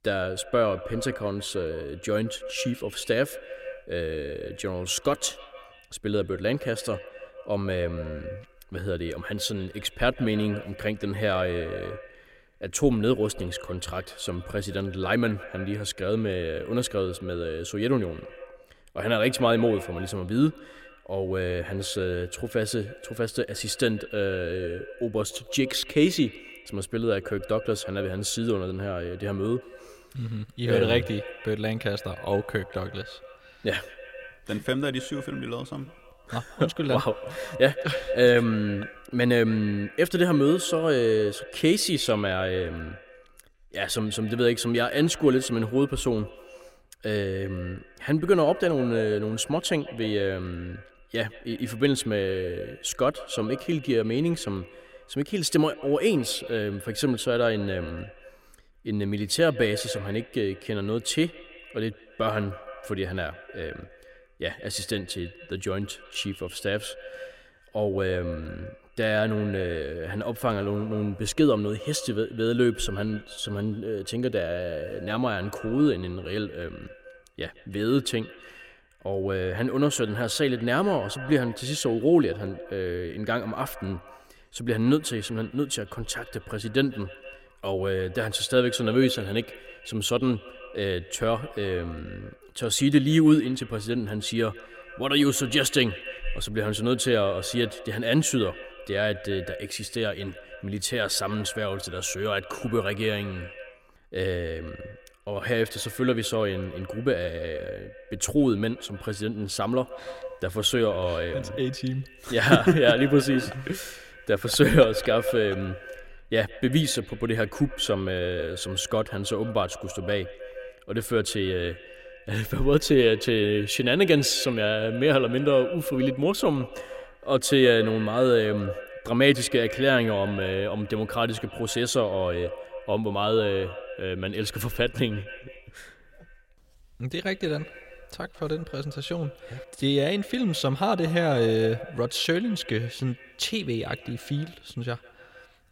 der spørger Pentagon's øh, joint chief of staff øh, General Scott spillet af Burt Lancaster om øh, hvad hedder det om hans sådan omkring den her øh, atomnedrustningskontrakt, som præsident Lyman han lige har skrevet med underskrevet med øh, Sovjetunionen og han er rigtig meget imod for man ligesom at vide. vide, og øh, hans øh, trofaste trofaste assistent øh, oberst Jiggs Casey, som har spillet af Kirk Douglas, han er ved hans side under den her øh, det her møde. Mm-hmm. I hørte øh. rigtigt både Lancaster og Kirk Douglas. Ja. Den femte af de syv film, de lavede sammen. Nej, undskyld skulle Wow. Ja. Øhm, men øh, efter det her møde så, øh, så Casey, som er øh, ja, som, som det ved jeg ikke, som jeg anskuer lidt som en hovedperson, øh, han begynder at opdage nogle øh, nogle ting ved øh, Ja, i, i forbindelse med Scott, som ikke helt giver mening, som som ikke helt stemmer overens. Øhm, for eksempel så er der en øhm, en militærbase, som han ikke øh, kender noget til, og det bør han, fordi han er øhm, ja, assistent til the Joint Chief of Staffs. Og øhm, der er nogen, øh, han opfanger nogle nogle besked om noget hestevedløb, som han som han øh, tænker der er nærmere er en kode end en reel øhm, ja vedting. Og øh, han undersøger den her sag lidt nærmere, og så bliver han til sidst så urolig, at han øh, en gang om aftenen, så bliver han nødt til som han, nødt til at kontakte præsidenten. Og øh, der er han så stadigvæk så nervøs, at han ikke som sådan øh, tør, øh, tør sige det lige ud ind til præsidenten. Han siger, what are you suggesting? Og så bliver han så nødt til at sige, at det han ansyder, det er, at øh, der eksisterer en militær sammensværgelse der søger at kubbe regeringen øh, og herefter så følger vi så en, en gruppe af betroede mænd, som præsidenten samler, der forsøger at... Hans A-team. Ja, ja, lige præcis. Der forsøger at skaffe ja, beviser på på det her kub, som, som Scott han så åbenbart skulle stå bag. Og det fører, til, ja, det fører både til til shenanigans, som er mere eller mindre ufrivilligt morsomme, og til nogle meget øh, dramatiske erklæringer om, øh, om demokratiske processer og øh, om, hvor meget... Øh, Uh, man elsker forfatningen Det er rigtigt, Dan Tak for den præsentation ja. Det er en film, som har det her øh, Rod Serlingske TV-agtige feel, synes jeg